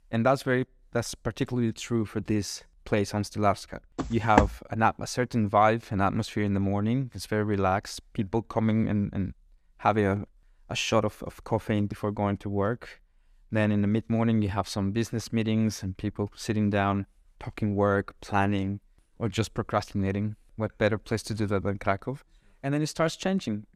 and that's very that's particularly true for this place on Stilavska. You have an at, a certain vibe and atmosphere in the morning, it's very relaxed. People coming and, and having a, a shot of, of coffee before going to work. Then in the mid morning, you have some business meetings and people sitting down, talking, work, planning, or just procrastinating. What better place to do that than Krakow? And then it starts changing,